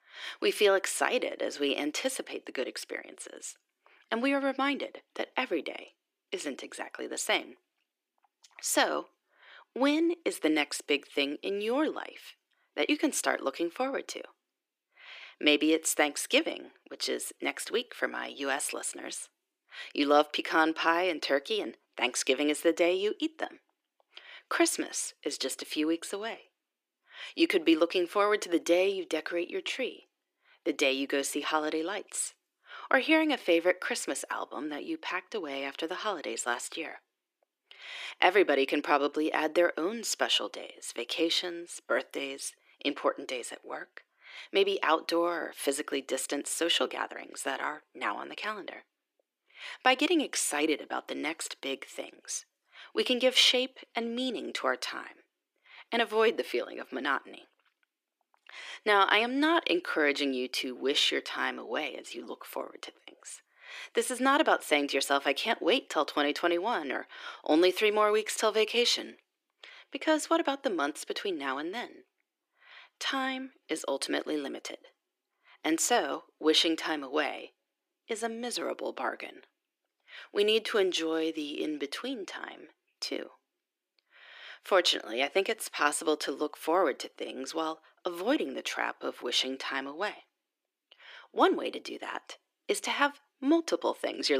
We feel excited as we anticipate the good experiences. And we are reminded that every day isn't exactly the same. So, when is the next big thing in your life that you can start looking forward to? Maybe it's Thanksgiving, which is next week for my U.S. listeners. You love pecan pie and turkey, and Thanksgiving is the day you eat them. Christmas is just a few weeks away. You could be looking forward to the day you decorate your tree. The day you go see holiday lights, or hearing a favorite Christmas album that you packed away after the holidays last year. Everybody can probably add their own special days vacations, birthdays, important days at work, maybe outdoor or physically distant social gatherings that are now on the calendar. By getting excited about the next big things, we can give shape and meaning to our time and avoid the feeling of monotony. Now, I am not encouraging you to wish your time away as you look forward to things. This is not about saying to yourself, I can't wait till 2021 or only three more weeks till vacation. Because what about the months between now and then? Time is ultimately limited. And so, wishing time away is a miserable bargain. We need to enjoy the in between time, too. Fortunately, I think it's possible to look forward to things while Avoiding the trap of wishing time away. One way to do that is to have multiple things